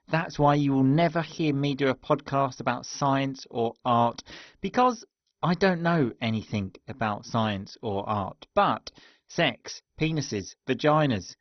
That's why you will never hear me do a podcast about science or art because I don't know anything about science or art. But sex, penises, vaginas,